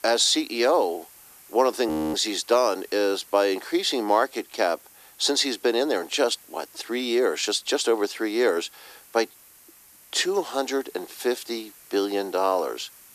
as CEO, one of the things he's done is by increasing market cap since he's been in there in just, what, three years, just, just over three years, by $250 billion.